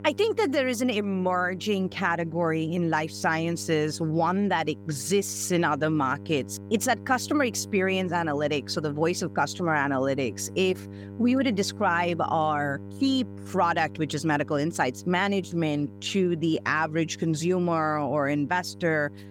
i think that there is an emerging category in life sciences one that exists in other markets it's that customer experience analytics or so the voice of customer analytics if we were to describe our key product which is medical insights management to the average consumer or investor